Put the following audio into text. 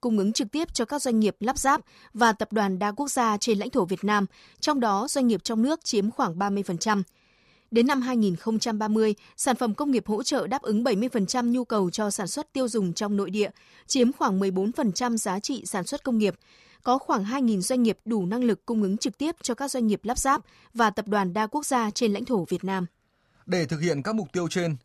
cung ứng trực tiếp cho các doanh nghiệp lắp ráp và tập đoàn đa quốc gia trên lãnh thổ Việt Nam, trong đó doanh nghiệp trong nước chiếm khoảng 30%. Đến năm 2030, sản phẩm công nghiệp hỗ trợ đáp ứng 70% nhu cầu cho sản xuất tiêu dùng trong nội địa, chiếm khoảng 14% giá trị sản xuất công nghiệp. Có khoảng 2.000 doanh nghiệp đủ năng lực cung ứng trực tiếp cho các doanh nghiệp lắp ráp và tập đoàn đa quốc gia trên lãnh thổ Việt Nam. Để thực hiện các mục tiêu trên,